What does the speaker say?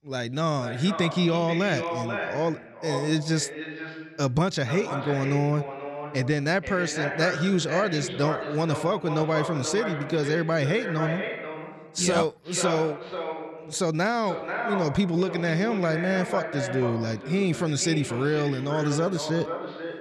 like no, nah, he think he all that and all, and it's just a bunch of hating going on, and then that person, that huge artist, don't want to fuck with nobody from the city because everybody hating on them, yep. so so. So now, you know, people looking at him like, man, fuck this dude. Like, he ain't from the city for real and all this other shit.